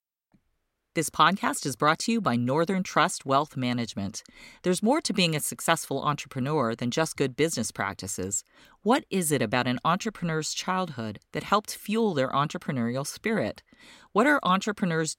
This podcast is brought to you by Northern Trust Wealth Management. There's more to being a successful entrepreneur than just good business practices. What is it about an entrepreneur's childhood that helped fuel their entrepreneurial spirit? What are entrepreneurs